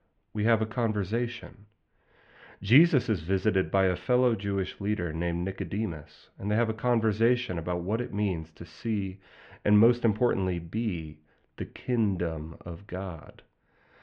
we have a conversation. Jesus is visited by a fellow Jewish leader named Nicodemus, and they have a conversation about what it means to see, and most importantly, be the kingdom of God.